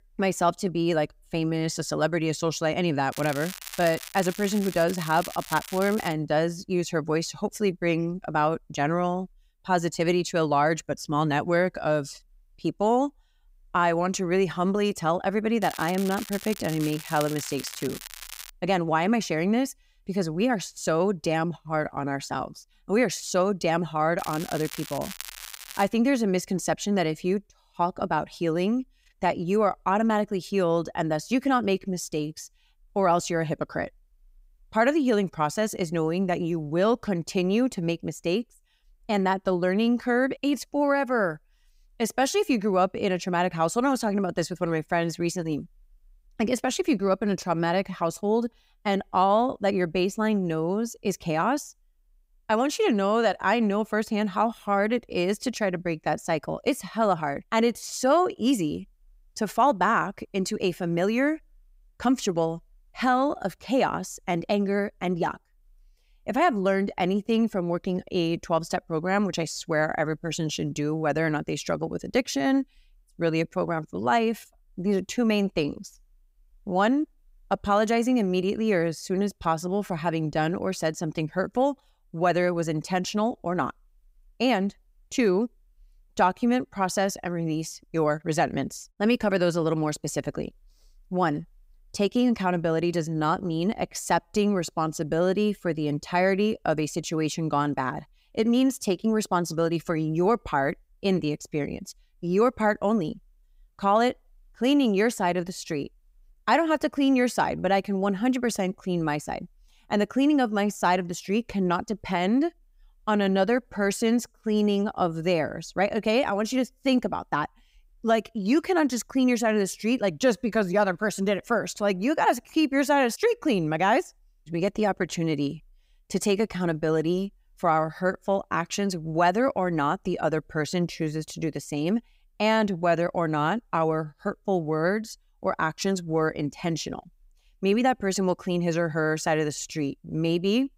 myself to be like famous, a celebrity, a socialite, any of that, whatever. But as a person who does have a platform and does use her voice to hopefully bring about general positivity to a large but small network of people, I want to really humbly tell everybody that I am not perfect and I make hella mistakes too. Again, why am I sharing this? because we are so damn hard on ourselves. And we are so damn hard on other people. I think there's a misconception that if you talk about healing, that you are automatically healed and thus you cannot make mistakes or else you're a hypocrite. Part of the healing process is knowing that you will continue to make mistakes and that the learning curve eats forever. Especially if you grew up in a traumatic household. And I was talking about this with one of my friends recently like, especially if you grew up in a traumatic household and all that your baseline knows is chaos, I want you to know that I know firsthand how hard it is to try to break that cycle. It's hella hard. And it's so easy to fall back into a familiar, comfortable hell of chaos and anger and yuck. If I have learned anything from working a 12 step program, which I swear every person should do, whether or not they struggle with addiction, it's really a program for life. These are two main things. One, apologizing immediately or as soon as possible for having done or said something hurtful, whether it was intentional or not. And two, document, process, and release your resentments. Let me cover those a little more specifically. One, taking accountability does not mean accepting responsibility for the entirety of a situation gone bad. It means taking responsibility for your part in the experience, your part only. Call it cleaning your side of the street. I don't have to clean your side, but I can 100% clean my side. And the cleaning of my side of the street cannot depend on another person's cleaning of theirs, right? Okay? I want you to think about that. Like you cannot just clean your side of the street like just because the other person did it first. Like you got to keep your side of the street clean, my guys. We get the opportunity to take accountability for our hurtful actions whether or not the other person chooses to do the same and whether or not our hurtful words or actions were intentional. Maybe that person will clean his or her side of the street. Maybe